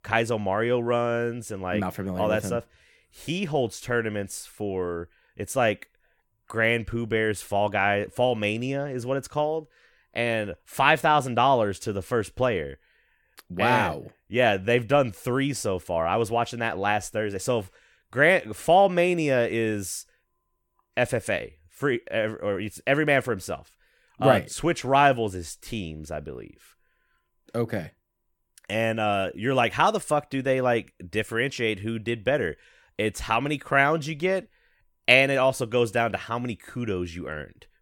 Kaizo Mario runs and like all that him. stuff. He holds tournaments for it's like Grand Pooh Bear's Fall Guy Fall Mania is what it's called, and five thousand dollars to the first player wow and, yeah they've done three so far i was watching that last thursday so grant fall mania is ffa free every, or it's every man for himself right uh, switch rivals is teams i believe okay and uh you're like how the fuck do they like differentiate who did better it's how many crowns you get and it also goes down to how many kudos you earned